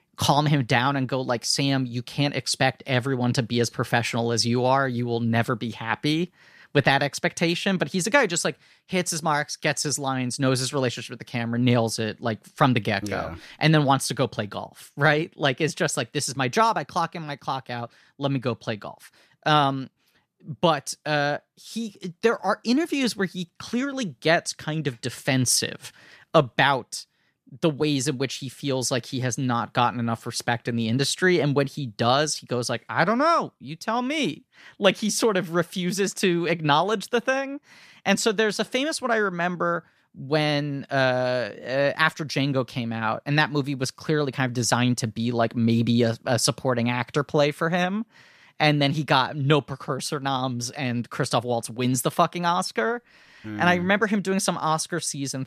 calm him down and go like sam you can't expect everyone to be as professional as you are you will never be happy with that expectation but he's a guy who just like hits his marks gets his lines knows his relationship with the camera nails it like from the get-go yeah. and then wants to go play golf right like it's just like this is my job i clock in i clock out let me go play golf um, but uh he there are interviews where he clearly gets kind of defensive about the ways in which he feels like he has not gotten enough respect in the industry and when he does he goes like i don't know you tell me like he sort of refuses to acknowledge the thing and so there's a famous one i remember when uh, uh after django came out and that movie was clearly kind of designed to be like maybe a, a supporting actor play for him and then he got no precursor noms and Christoph Waltz wins the fucking Oscar. Mm. And I remember him doing some Oscar season